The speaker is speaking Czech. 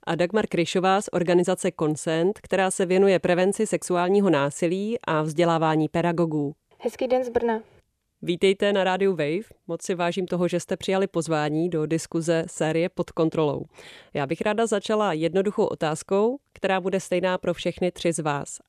A Dagmar Kryšová z organizace Consent, která se věnuje prevenci sexuálního násilí a vzdělávání pedagogů. Hezký den z Brna. Vítejte na rádiu Wave. Moc si vážím toho, že jste přijali pozvání do diskuze série Pod kontrolou. Já bych ráda začala jednoduchou otázkou, která bude stejná pro všechny tři z vás.